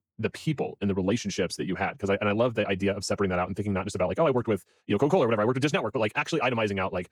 The people and the relationships that you had, because I and I love the idea of separating that out and thinking not just about like oh I worked with you know Coca Cola or whatever I worked with Dish Network, but like actually itemizing out like